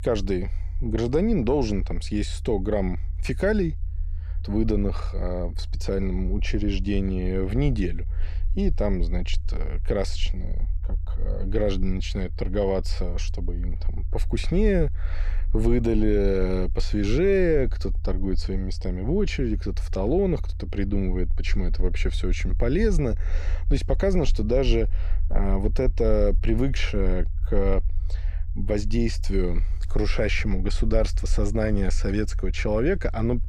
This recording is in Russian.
каждый гражданин должен там съесть 100 грамм фекалий, выданных в специальном учреждении в неделю. И там, значит, красочные, как граждане начинают торговаться, чтобы им там повкуснее выдали, посвежее. Кто-то торгует своими местами в очереди, кто-то в талонах, кто-то придумывает, почему это вообще все очень полезно. То есть показано, что даже вот это привыкшее к воздействию к рушащему государству сознание советского человека, оно